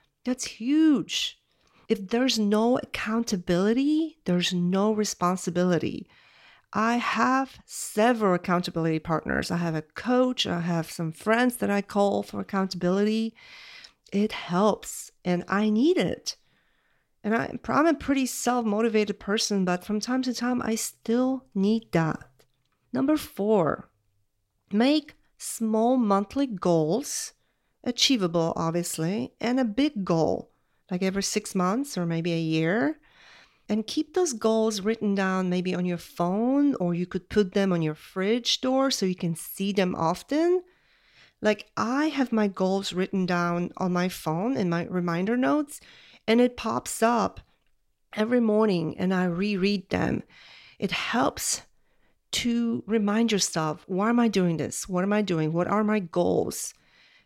That's huge. If there's no accountability, there's no responsibility. I have several accountability partners. I have a coach, I have some friends that I call for accountability. It helps, and I need it. And I, I'm a pretty self motivated person, but from time to time, I still need that. Number four, make small monthly goals, achievable obviously, and a big goal, like every six months or maybe a year. And keep those goals written down maybe on your phone or you could put them on your fridge door so you can see them often. Like I have my goals written down on my phone in my reminder notes. And it pops up every morning, and I reread them. It helps to remind yourself why am I doing this? What am I doing? What are my goals?